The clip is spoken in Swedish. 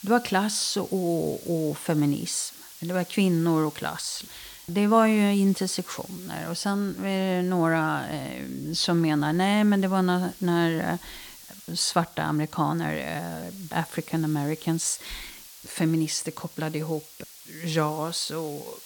det var klass och, och feminism. Det var kvinnor och klass. Det var ju intersektioner. Och sen är det några eh, som menar nej men det var när, när svarta amerikaner African Americans, feminister kopplade ihop ras och,